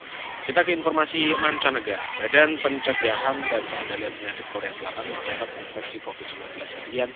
Kita ke informasi mancanegara, Badan Pencegahan dan Pengendalian Penyakit Korea Selatan mencatat infeksi COVID-19 harian